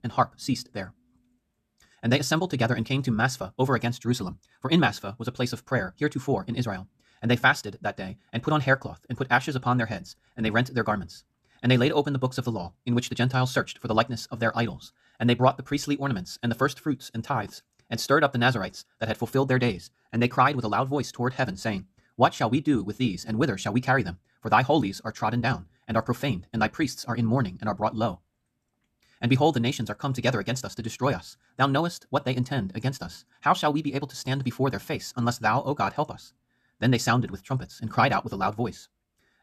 and harp ceased there. And they assembled together and came to Maspha over against Jerusalem, for in Maspha was a place of prayer heretofore in Israel. And they fasted that day and put on haircloth and put ashes upon their heads, and they rent their garments. And they laid open the books of the law in which the Gentiles searched for the likeness of their idols. And they brought the priestly ornaments, and the first fruits, and tithes, and stirred up the Nazarites that had fulfilled their days. And they cried with a loud voice toward heaven, saying, What shall we do with these, and whither shall we carry them? For thy holies are trodden down, and are profaned, and thy priests are in mourning, and are brought low. And behold, the nations are come together against us to destroy us. Thou knowest what they intend against us. How shall we be able to stand before their face unless Thou, O God, help us? Then they sounded with trumpets and cried out with a loud voice.